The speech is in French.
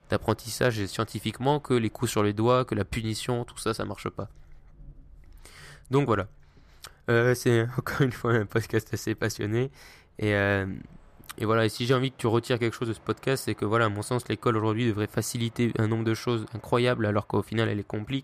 d'apprentissage scientifiquement que les coups sur les doigts, que la punition, tout ça, ça marche pas. Donc voilà. Euh, c'est encore une fois un podcast assez passionné et, euh, et voilà, et si j'ai envie que tu retires quelque chose de ce podcast, c'est que voilà, à mon sens, l'école aujourd'hui devrait faciliter un nombre de choses incroyables alors qu'au final, elle est